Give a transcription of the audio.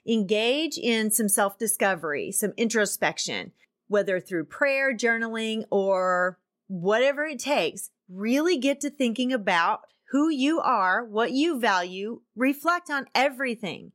engage in some self discovery, some introspection, whether through prayer, journaling, or whatever it takes, really get to thinking about who you are, what you value, reflect on everything,